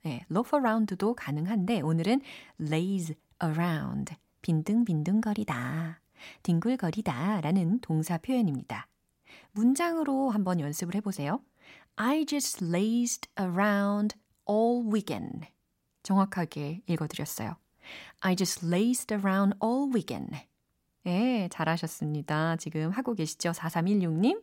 loaf around도 가능한데 오늘은 laze around, 빈둥빈둥거리다, 뒹굴거리다라는 동사 표현입니다. 문장으로 한번 연습을 해보세요. I just lazed around all weekend. 정확하게 읽어드렸어요. I just lazed around all weekend. 예, 네, 잘하셨습니다. 지금 하고 계시죠? 4316님.